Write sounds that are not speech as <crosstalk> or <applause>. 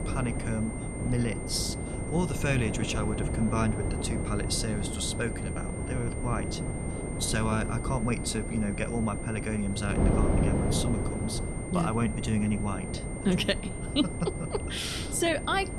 panicum, millets, all the foliage which I would have combined with the two palettes Sarah's just spoken about, but they were white. So I, I can't wait to, you know, get all my pelargoniums out in the garden again when summer comes. But yeah. I won't be doing any white. At okay. All. <laughs> <laughs> so I